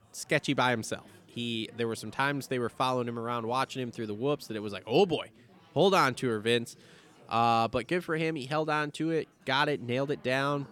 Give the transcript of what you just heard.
sketchy by himself. He there were some times they were following him around, watching him through the whoops. That it was like, oh boy, hold on to her, Vince. Uh, but good for him, he held on to it, got it, nailed it down.